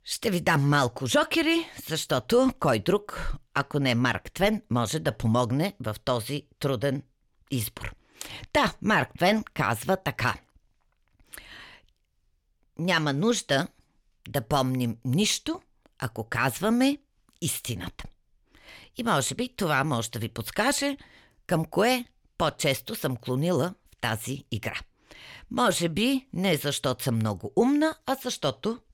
ще ви дам малко жокери, защото кой друг, ако не е Марк Твен, може да помогне в този труден избор. Да, Марк Твен казва така. Няма нужда. Да помним нищо, ако казваме истината. И може би това може да ви подскаже към кое по-често съм клонила в тази игра. Може би не защото съм много умна, а защото